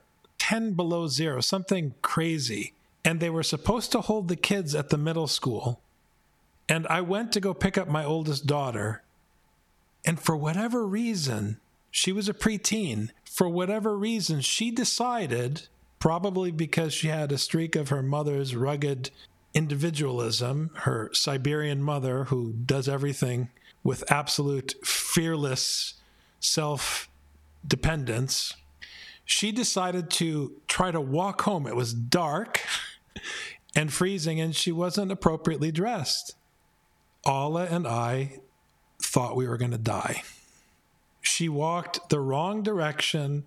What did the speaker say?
10 below zero, something crazy. And they were supposed to hold the kids at the middle school. And I went to go pick up my oldest daughter. And for whatever reason, she was a preteen. For whatever reason, she decided, probably because she had a streak of her mother's rugged individualism, her Siberian mother who does everything with absolute fearless self. Dependence, she decided to try to walk home. It was dark and freezing, and she wasn't appropriately dressed. Ala and I thought we were going to die. She walked the wrong direction